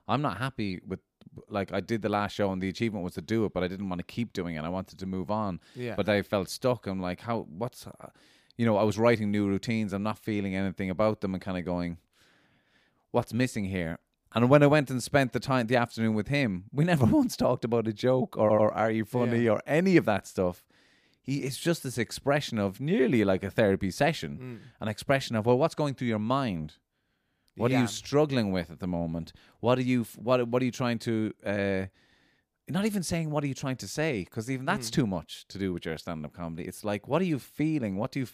i'm not happy with like I did the last show and the achievement was to do it, but I didn't want to keep doing it. I wanted to move on. Yeah. But I felt stuck. I'm like, how? What's? Uh, you know, I was writing new routines. I'm not feeling anything about them. And kind of going, what's missing here? And when I went and spent the time the afternoon with him, we never once talked about a joke or are you funny yeah. or any of that stuff. He it's just this expression of nearly like a therapy session, mm. an expression of well, what's going through your mind? what yeah. are you struggling with at the moment? what are you, what, what are you trying to... Uh, not even saying what are you trying to say, because even that's mm. too much to do with your stand-up comedy. it's like, what are you feeling? what do you